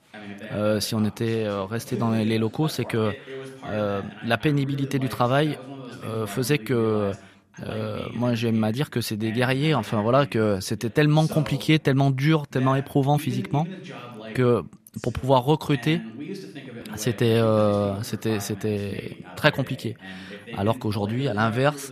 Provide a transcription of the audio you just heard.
si on était resté dans les locaux, c'est que euh, la pénibilité du travail euh, faisait que, euh, moi j'aime à dire que c'est des guerriers, enfin voilà, que c'était tellement compliqué, tellement dur, tellement éprouvant physiquement, que pour pouvoir recruter, c'était, euh, c'était, c'était très compliqué. Alors qu'aujourd'hui, à l'inverse,